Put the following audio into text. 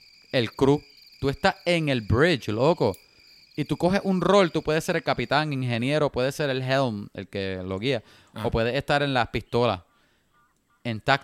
el crew Tú estás en el bridge, loco. Y tú coges un rol. Tú puedes ser el capitán, ingeniero, puedes ser el helm, el que lo guía. Ah. O puedes estar en las pistolas. En